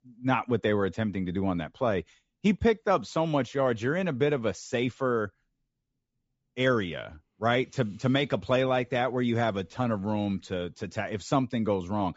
not what they were attempting to do on that play, he picked up so much yards. You're in a bit of a safer area right to, to make a play like that where you have a ton of room to, to ta- if something goes wrong